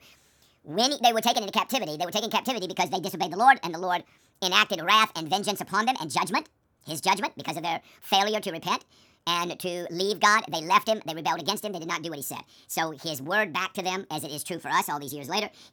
when they were taken into captivity they were taken in captivity because they disobeyed the lord and the lord Enacted wrath and vengeance upon them and judgment, his judgment because of their failure to repent and to leave God. They left him, they rebelled against him, they did not do what he said. So, his word back to them, as it is true for us all these years later,